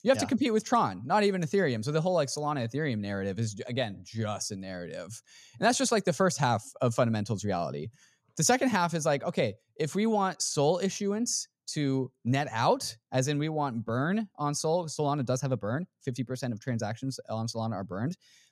You have yeah. to compete with Tron, not even Ethereum. So the whole like Solana Ethereum narrative is again just a narrative, and that's just like the first half of fundamentals reality. The second half is like okay, if we want Soul issuance to net out, as in we want burn on Sol, Solana does have a burn, fifty percent of transactions on Solana are burned.